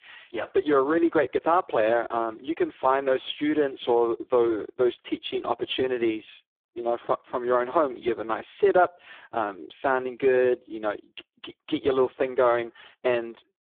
yep. but you're a really great guitar player um, you can find those students or the, those teaching opportunities you know, from, from your own home, you have a nice setup, um, sounding good, you know, g- get your little thing going. And,